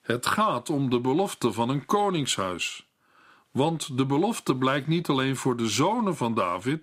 Het gaat om de belofte van een koningshuis. Want de belofte blijkt niet alleen voor de zonen van David,